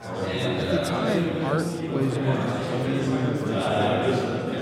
At the time, Art was going to Columbia University